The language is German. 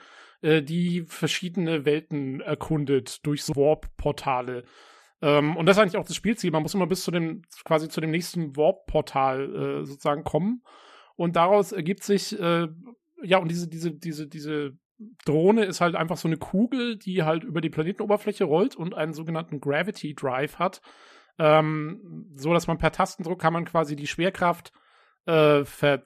die verschiedene Welten erkundet durch so Warp-Portale. Ähm, und das ist eigentlich auch das Spielziel. Man muss immer bis zu dem quasi zu dem nächsten Warp-Portal äh, sozusagen kommen. Und daraus ergibt sich äh, ja und diese diese diese diese Drohne ist halt einfach so eine Kugel, die halt über die Planetenoberfläche rollt und einen sogenannten Gravity Drive hat. Ähm, so dass man per Tastendruck kann man quasi die Schwerkraft äh,